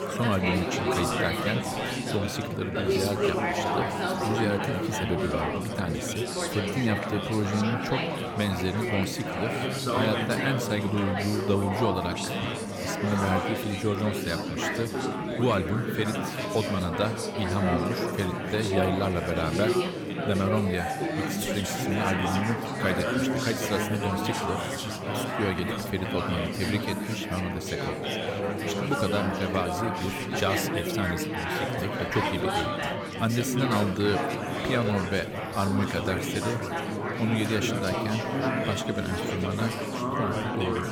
son albümü için kayıttayken Don Sickler'ı bir ziyaret yapmıştı. Bu ziyaretin iki sebebi vardı. Bir tanesi Ferit'in yaptığı projenin çok... Benzerini Don Sickler, hayatta en saygı duyduğu davulcu olarak ismini verdiği Phileo Jones ile yapmıştı. Bu albüm Ferit Odman'a da ilham olmuş. Ferit de yaylarla beraber Demeronia With Strings isimli albümünü kaydetmişti. Kayıt sırasında Don Sickler stüdyoya gelip Ferit Odman'ı tebrik etmiş ve ona destek olmuştu. İşte bu kadar mütevazi bir caz efsanesi Don Sickler ve çok iyi bir eğitmen. Annesinden aldığı piyano ve armonika dersleri... Onu 7 yaşındayken başka bir enstrümana trompete doğru